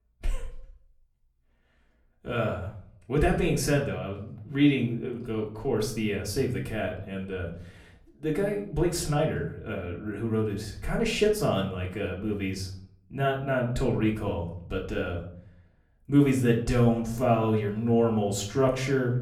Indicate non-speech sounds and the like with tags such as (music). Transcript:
(laughs) uh with that being said though, I was reading of course the uh, Save the Cat and uh the guy Blake Snyder, uh, who wrote it, kind of shits on like uh, movies, not not Total Recall, but uh, movies that don't follow your normal structure